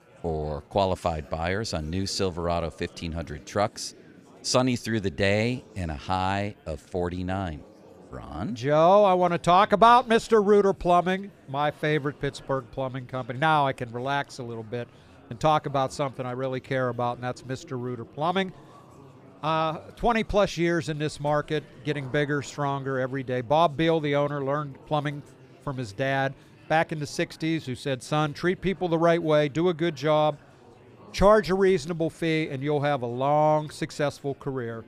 for qualified buyers on new silverado 1500 trucks sunny through the day and a high of forty nine ron joe i want to talk about mr rooter plumbing my favorite pittsburgh plumbing company now i can relax a little bit and talk about something i really care about and that's mr rooter plumbing. Uh, 20 plus years in this market, getting bigger, stronger every day. Bob Bill, the owner, learned plumbing f- from his dad back in the '60s, who said, "Son, treat people the right way, do a good job, charge a reasonable fee, and you'll have a long, successful career."